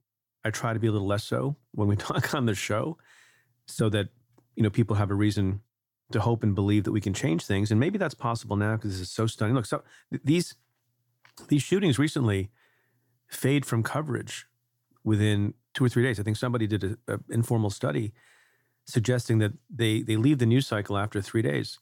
I try to be a little less so when we talk on the show so that, you know, people have a reason to hope and believe that we can change things. And maybe that's possible now because this is so stunning. Look, so th- these, these shootings recently fade from coverage within two or three days. I think somebody did an informal study suggesting that they they leave the news cycle after three days.